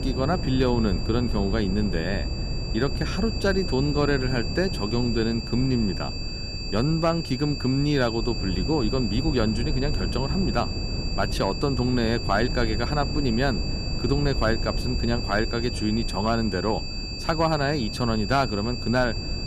빌려오는 그런 경우가 있는데 이렇게 하루짜리 돈 거래를 할때 적용되는 금리입니다. 연방기금금리라고도 불리고 이건 미국 연준이 그냥 결정을 합니다. 마치 어떤 동네에 과일가게가 하나뿐이면 그 동네 과일값은 그냥 과일가게 주인이 정하는 대로 사과 하나에 (2000원이다) 그러면 그날